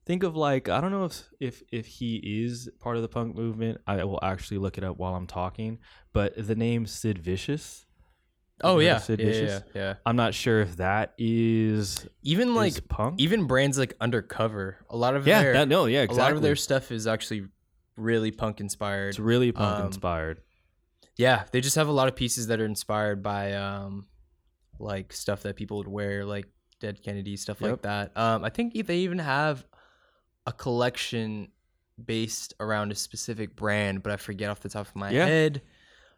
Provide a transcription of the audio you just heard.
think of like I don't know if if if he is part of the punk movement. I will actually look it up while I'm talking. But the name Sid Vicious. Oh yeah. Sid Vicious? Yeah, yeah, Yeah, I'm not sure if that is even like is punk. Even brands like Undercover, a lot of yeah, their, that, no, yeah exactly. a lot of their stuff is actually really punk inspired. It's really punk um, inspired. Yeah, they just have a lot of pieces that are inspired by. Um, like stuff that people would wear like dead kennedy stuff yep. like that um, i think they even have a collection based around a specific brand but i forget off the top of my yeah. head